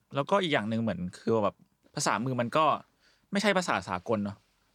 มแล้วก็อีกอย่างหนึ่งเหมือนคือแบบภาษามือมันก็ไม่ใช่ภาษาสากลเนาะ